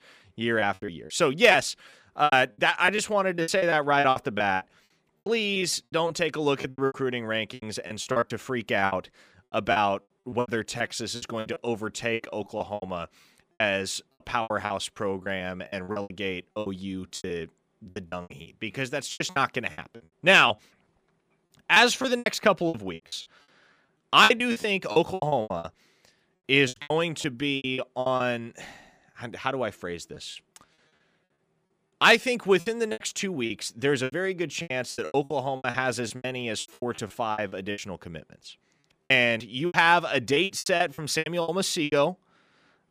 year after year. So, yes, uh, that, I just wanted to say that right off the bat. Please don't take a look at the recruiting rankings and start to freak out about. Whether Texas is going to overtake Oklahoma as a powerhouse program and relegate OU to the dung heat, because that's just not going to happen. Now, as for the next couple of weeks, I do think Oklahoma is going to be on. How do I phrase this? I think within the next two weeks, there's a very good chance that Oklahoma has as many as four to five additional commitments. And you have a date set from Samuel Omasego, uh,